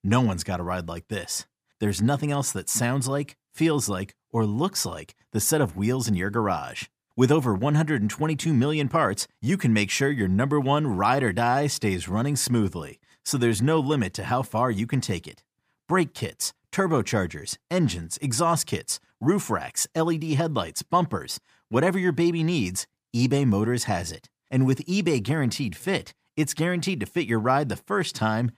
No one's got a ride like this. There's nothing else that sounds like, feels like, or looks like the set of wheels in your garage. With over 122 million parts, you can make sure your number one ride or die stays running smoothly, so there's no limit to how far you can take it. Brake kits, turbochargers, engines, exhaust kits, roof racks, LED headlights, bumpers, whatever your baby needs, eBay Motors has it. And with eBay Guaranteed Fit, it's guaranteed to fit your ride the first time,